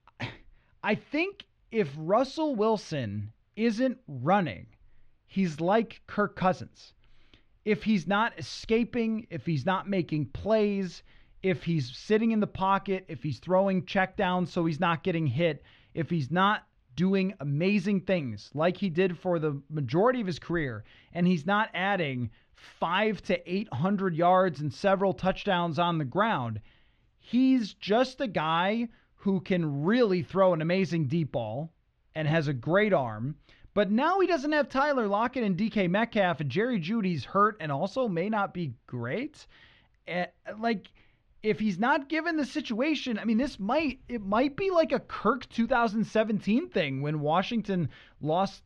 I think if Russell Wilson isn't running, he's like Kirk Cousins. If he's not escaping, if he's not making plays, if he's sitting in the pocket, if he's throwing check downs so he's not getting hit, if he's not doing amazing things like he did for the majority of his career, and he's not adding five to 800 yards and several touchdowns on the ground, he's just a guy. Who can really throw an amazing deep ball and has a great arm, but now he doesn't have Tyler Lockett and DK Metcalf, and Jerry Judy's hurt and also may not be great. Like, if he's not given the situation, I mean, this might, it might be like a Kirk 2017 thing when Washington lost